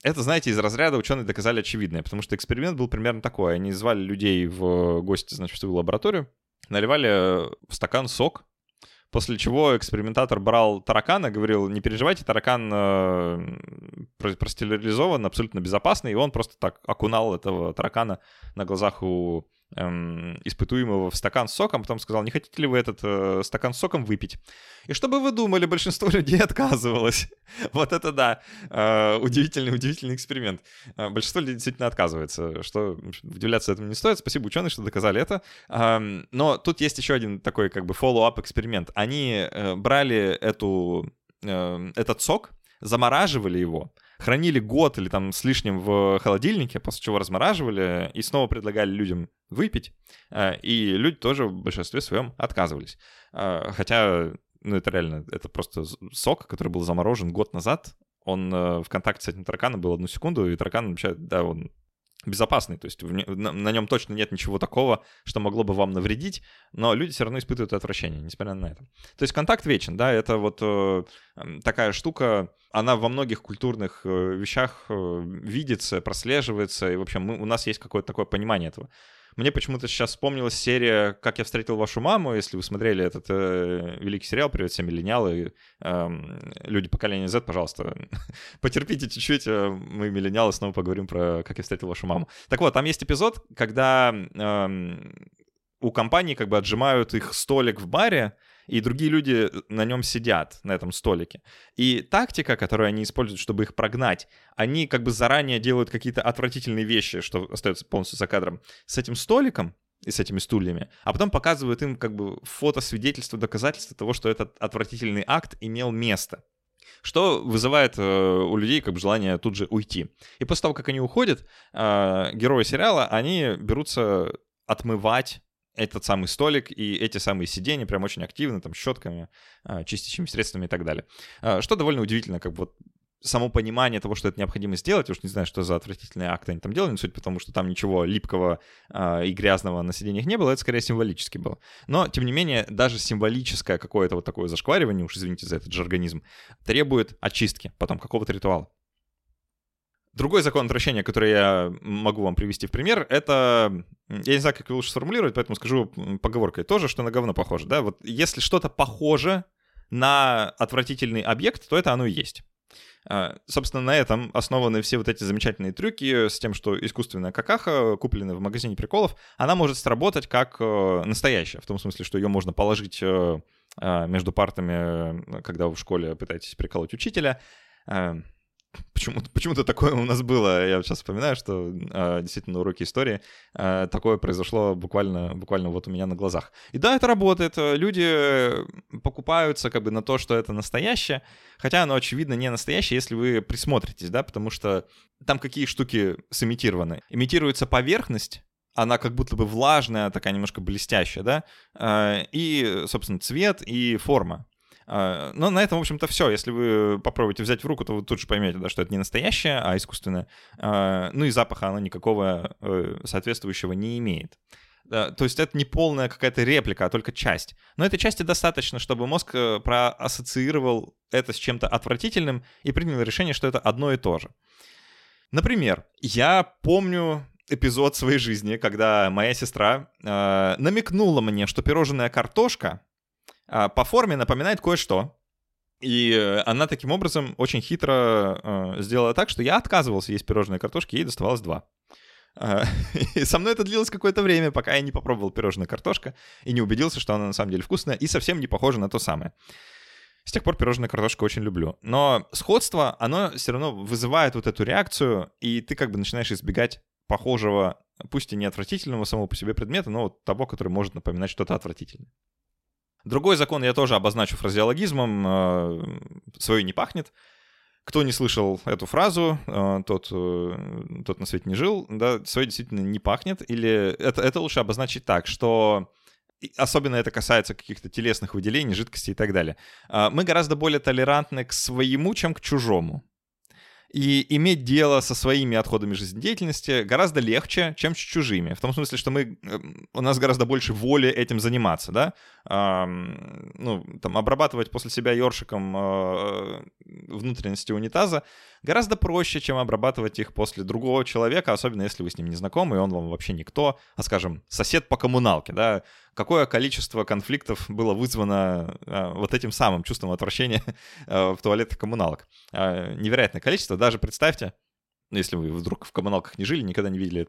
Это, знаете, из разряда ученые доказали очевидное, потому что эксперимент был примерно такой. Они звали людей в гости, значит, в свою лабораторию, наливали в стакан сок, После чего экспериментатор брал таракана, говорил, не переживайте, таракан простерилизован, абсолютно безопасный, и он просто так окунал этого таракана на глазах у Эм, испытуемого в стакан с соком, потом сказал, не хотите ли вы этот э, стакан с соком выпить? И что бы вы думали, большинство людей отказывалось. вот это да, удивительный-удивительный э, эксперимент. Э, большинство людей действительно отказывается, что удивляться этому не стоит. Спасибо ученые, что доказали это. Э, э, но тут есть еще один такой как бы follow-up эксперимент. Они э, брали эту, э, этот сок замораживали его, хранили год или там с лишним в холодильнике, после чего размораживали и снова предлагали людям выпить. И люди тоже в большинстве своем отказывались. Хотя, ну это реально, это просто сок, который был заморожен год назад. Он в контакте с этим тараканом был одну секунду, и таракан вообще, да, он Безопасный, то есть на нем точно нет ничего такого, что могло бы вам навредить, но люди все равно испытывают отвращение, несмотря на это. То есть контакт вечен, да, это вот такая штука, она во многих культурных вещах видится, прослеживается, и в общем мы, у нас есть какое-то такое понимание этого. Мне почему-то сейчас вспомнилась серия «Как я встретил вашу маму». Если вы смотрели этот великий сериал «Привет всем, миллениалы», люди поколения Z, пожалуйста, потерпите чуть-чуть, а мы, миллениалы, снова поговорим про «Как я встретил вашу маму». Так вот, там есть эпизод, когда у компании как бы отжимают их столик в баре, и другие люди на нем сидят, на этом столике. И тактика, которую они используют, чтобы их прогнать, они как бы заранее делают какие-то отвратительные вещи, что остается полностью за кадром, с этим столиком и с этими стульями, а потом показывают им как бы фото-свидетельство, доказательство того, что этот отвратительный акт имел место, что вызывает у людей как бы желание тут же уйти. И после того, как они уходят, герои сериала, они берутся отмывать этот самый столик и эти самые сиденья прям очень активно, там, щетками, чистящими средствами и так далее. Что довольно удивительно, как бы вот само понимание того, что это необходимо сделать, уж не знаю, что за отвратительные акты они там делали, но суть потому, что там ничего липкого и грязного на сиденьях не было, это скорее символически было. Но, тем не менее, даже символическое какое-то вот такое зашкваривание, уж извините за этот же организм, требует очистки потом какого-то ритуала. Другой закон отвращения, который я могу вам привести в пример, это, я не знаю, как его лучше сформулировать, поэтому скажу поговоркой тоже, что на говно похоже. Да? Вот если что-то похоже на отвратительный объект, то это оно и есть. Собственно, на этом основаны все вот эти замечательные трюки с тем, что искусственная какаха, купленная в магазине приколов, она может сработать как настоящая, в том смысле, что ее можно положить между партами, когда вы в школе пытаетесь приколоть учителя, Почему-то, почему-то такое у нас было, я сейчас вспоминаю, что ä, действительно уроки истории ä, такое произошло буквально, буквально вот у меня на глазах. И да, это работает. Люди покупаются как бы на то, что это настоящее. Хотя оно, очевидно, не настоящее, если вы присмотритесь, да, потому что там какие штуки сымитированы? Имитируется поверхность, она как будто бы влажная, такая немножко блестящая, да. И, собственно, цвет и форма. Но на этом, в общем-то, все. Если вы попробуете взять в руку, то вы тут же поймете, да, что это не настоящее, а искусственное. Ну и запаха оно никакого соответствующего не имеет. То есть это не полная какая-то реплика, а только часть. Но этой части достаточно, чтобы мозг проассоциировал это с чем-то отвратительным и принял решение, что это одно и то же. Например, я помню эпизод своей жизни, когда моя сестра намекнула мне, что пирожная картошка... По форме напоминает кое-что, и она таким образом очень хитро сделала так, что я отказывался есть пирожные и картошки, ей доставалось два. И со мной это длилось какое-то время, пока я не попробовал пирожные картошка и не убедился, что она на самом деле вкусная и совсем не похожа на то самое. С тех пор пирожное картошка очень люблю. Но сходство, оно все равно вызывает вот эту реакцию, и ты как бы начинаешь избегать похожего, пусть и не отвратительного самого по себе предмета, но вот того, который может напоминать что-то отвратительное. Другой закон я тоже обозначу фразеологизмом «свое не пахнет». Кто не слышал эту фразу, тот, тот на свете не жил, да, «свое действительно не пахнет». Или это, это лучше обозначить так, что особенно это касается каких-то телесных выделений, жидкостей и так далее. Мы гораздо более толерантны к своему, чем к чужому. И иметь дело со своими отходами жизнедеятельности гораздо легче, чем с чужими. В том смысле, что мы, у нас гораздо больше воли этим заниматься, да. Ну, там, обрабатывать после себя ёршиком э, внутренности унитаза гораздо проще, чем обрабатывать их после другого человека, особенно если вы с ним не знакомы, и он вам вообще никто, а, скажем, сосед по коммуналке. да? Какое количество конфликтов было вызвано э, вот этим самым чувством отвращения э, в туалетах коммуналок? Э, невероятное количество. Даже представьте, если вы вдруг в коммуналках не жили, никогда не видели